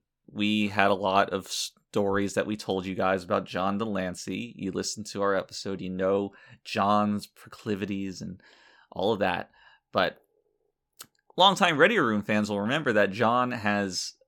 we had a lot of stories that we told you guys about John Delancey. You listened to our episode, you know John's proclivities and all of that. But longtime Ready Room fans will remember that John has